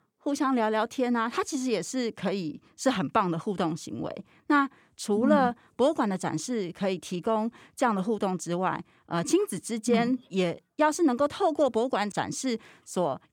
互相聊聊天啊，它其实也是可以是很棒的互动行为。那除了博物馆的展示可以提供这样的互动之外，呃，亲子之间也要是能够透过博物馆展示所